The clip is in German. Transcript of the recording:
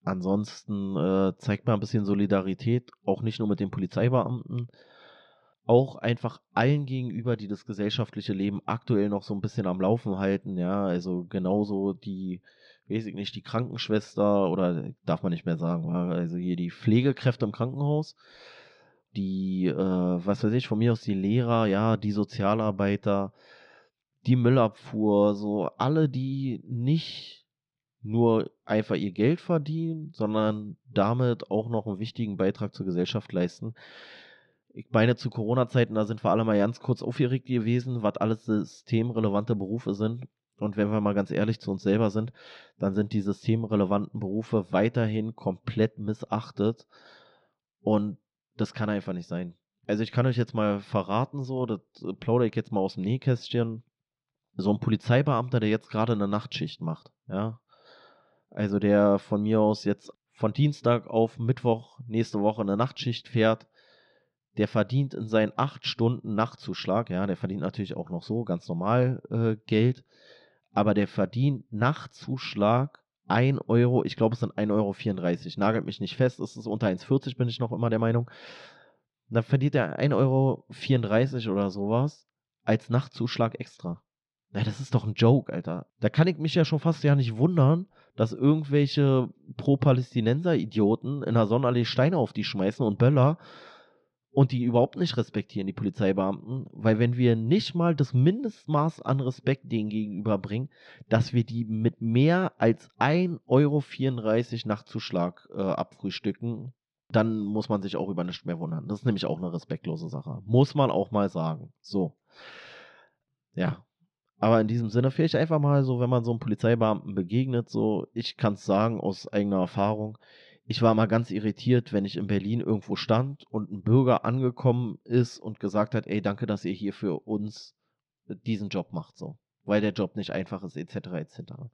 Ansonsten äh, zeigt man ein bisschen Solidarität, auch nicht nur mit den Polizeibeamten auch einfach allen gegenüber, die das gesellschaftliche Leben aktuell noch so ein bisschen am Laufen halten, ja, also genauso die weiß ich nicht, die Krankenschwester oder darf man nicht mehr sagen, also hier die Pflegekräfte im Krankenhaus, die äh, was weiß ich von mir aus die Lehrer, ja, die Sozialarbeiter, die Müllabfuhr, so alle, die nicht nur einfach ihr Geld verdienen, sondern damit auch noch einen wichtigen Beitrag zur Gesellschaft leisten. Ich meine, zu Corona-Zeiten, da sind wir alle mal ganz kurz aufgeregt gewesen, was alles systemrelevante Berufe sind. Und wenn wir mal ganz ehrlich zu uns selber sind, dann sind die systemrelevanten Berufe weiterhin komplett missachtet. Und das kann einfach nicht sein. Also ich kann euch jetzt mal verraten, so, das plaudere ich jetzt mal aus dem Nähkästchen. So ein Polizeibeamter, der jetzt gerade eine Nachtschicht macht, ja. Also der von mir aus jetzt von Dienstag auf Mittwoch nächste Woche eine Nachtschicht fährt, der verdient in seinen acht Stunden Nachtzuschlag, ja, der verdient natürlich auch noch so ganz normal äh, Geld, aber der verdient Nachtzuschlag 1 Euro, ich glaube es sind 1,34 Euro, nagelt mich nicht fest, es ist unter 1,40 bin ich noch immer der Meinung, dann verdient er 1,34 Euro oder sowas als Nachtzuschlag extra. Ja, das ist doch ein Joke, Alter. Da kann ich mich ja schon fast ja nicht wundern, dass irgendwelche Pro-Palästinenser- Idioten in der alle Steine auf die schmeißen und Böller und die überhaupt nicht respektieren, die Polizeibeamten, weil wenn wir nicht mal das Mindestmaß an Respekt denen gegenüberbringen, dass wir die mit mehr als 1,34 Euro Nachtzuschlag, Zuschlag äh, abfrühstücken, dann muss man sich auch über nichts mehr wundern. Das ist nämlich auch eine respektlose Sache. Muss man auch mal sagen. So. Ja aber in diesem Sinne finde ich einfach mal so, wenn man so einem Polizeibeamten begegnet so, ich es sagen aus eigener Erfahrung. Ich war mal ganz irritiert, wenn ich in Berlin irgendwo stand und ein Bürger angekommen ist und gesagt hat, ey danke, dass ihr hier für uns diesen Job macht so, weil der Job nicht einfach ist etc etc.